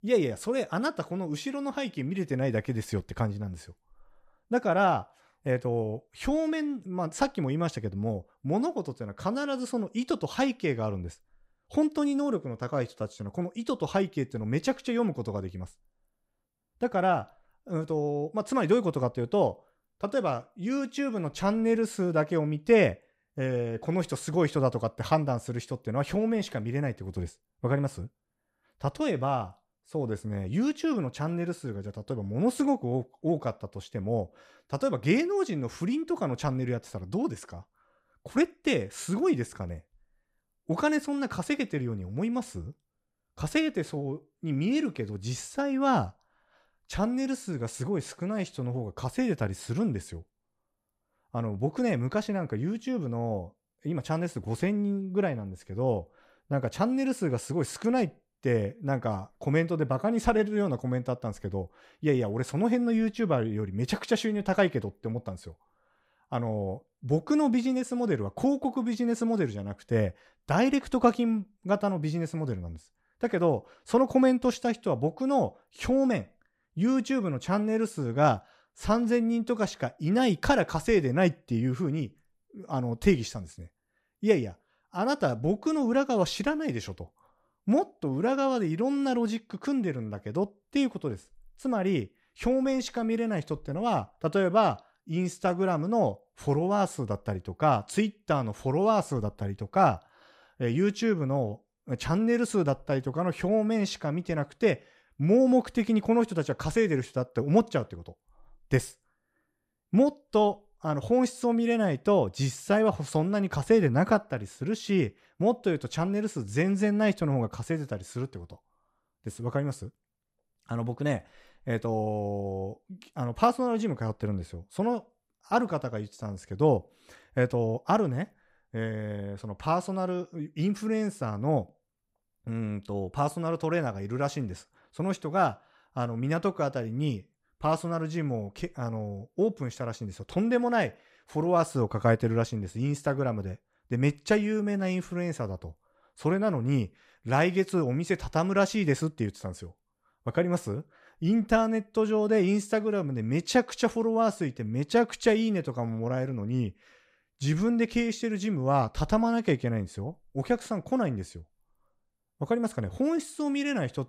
いやいや、それあなたこの後ろの背景見れてないだけですよって感じなんですよ。だから、えっと、表面、ま、さっきも言いましたけども、物事ってのは必ずその意図と背景があるんです。本当に能力の高い人たちというのは、この意図と背景っていうのをめちゃくちゃ読むことができます。だから、うんと、まあ、つまりどういうことかというと、例えば、YouTube のチャンネル数だけを見て、えー、この人すごい人だとかって判断する人っていうのは表面しか見れないってことです。わかります例えば、そうですね、YouTube のチャンネル数がじゃあ、例えばものすごく多かったとしても、例えば芸能人の不倫とかのチャンネルやってたらどうですかこれってすごいですかねお金そんな稼げてるように思います稼げてそうに見えるけど、実際は、チャンネル数がすごい少ない人の方が稼いでたりするんですよ。あの、僕ね、昔なんか YouTube の、今チャンネル数5000人ぐらいなんですけど、なんかチャンネル数がすごい少ないって、なんかコメントで馬鹿にされるようなコメントあったんですけど、いやいや、俺その辺の YouTuber よりめちゃくちゃ収入高いけどって思ったんですよ。あの、僕のビジネスモデルは広告ビジネスモデルじゃなくて、ダイレクト課金型のビジネスモデルなんです。だけど、そのコメントした人は僕の表面、YouTube のチャンネル数が3000人とかしかいないから稼いでないっていうふうに、あの、定義したんですね。いやいや、あなた僕の裏側知らないでしょと。もっと裏側でいろんなロジック組んでるんだけどっていうことです。つまり、表面しか見れない人っていうのは、例えば、インスタグラムのフォロワー数だったりとか、ツイッターのフォロワー数だったりとか、YouTube のチャンネル数だったりとかの表面しか見てなくて、盲目的にこの人たちは稼いでる人だって思っちゃうってことです。もっと本質を見れないと実際はそんなに稼いでなかったりするし、もっと言うとチャンネル数全然ない人の方が稼いでたりするってことです。わかりますあの、僕ね、えっ、ー、とー、あの、パーソナルジム通ってるんですよ。その、ある方が言ってたんですけど、えっ、ー、と、あるね、えー、その、パーソナル、インフルエンサーの、うーんと、パーソナルトレーナーがいるらしいんです。その人が、あの、港区あたりに、パーソナルジムをけ、あの、オープンしたらしいんですよ。とんでもないフォロワー数を抱えてるらしいんです。インスタグラムで。で、めっちゃ有名なインフルエンサーだと。それなのに、来月お店畳むらしいですって言ってたんですよ。わかりますインターネット上でインスタグラムでめちゃくちゃフォロワーついてめちゃくちゃいいねとかももらえるのに自分で経営しているジムは畳まなきゃいけないんですよ。お客さん来ないんですよ。わかりますかね本質を見れない人